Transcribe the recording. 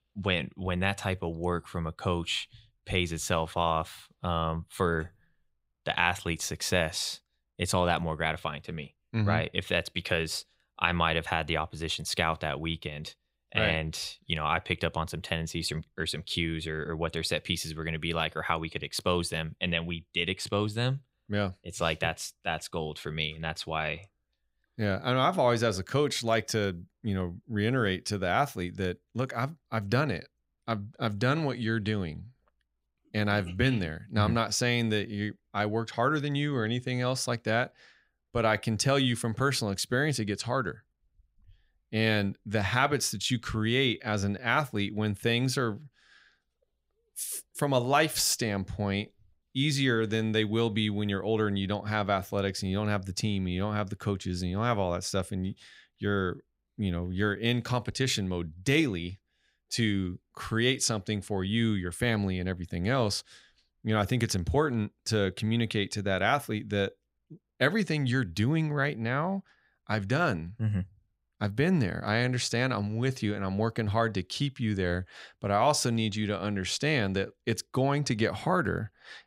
when, when that type of work from a coach pays itself off, um, for the athlete's success, it's all that more gratifying to me. Mm-hmm. Right. If that's because I might've had the opposition scout that weekend and, right. you know, I picked up on some tendencies or, or some cues or, or what their set pieces were going to be like, or how we could expose them. And then we did expose them. Yeah. It's like, that's, that's gold for me. And that's why. Yeah, and I've always, as a coach, like to you know reiterate to the athlete that look, I've I've done it, I've I've done what you're doing, and I've been there. Now I'm not saying that you I worked harder than you or anything else like that, but I can tell you from personal experience, it gets harder, and the habits that you create as an athlete when things are f- from a life standpoint. Easier than they will be when you're older and you don't have athletics and you don't have the team and you don't have the coaches and you don't have all that stuff. And you're, you know, you're in competition mode daily to create something for you, your family, and everything else. You know, I think it's important to communicate to that athlete that everything you're doing right now, I've done. Mm-hmm. I've been there. I understand I'm with you and I'm working hard to keep you there, but I also need you to understand that it's going to get harder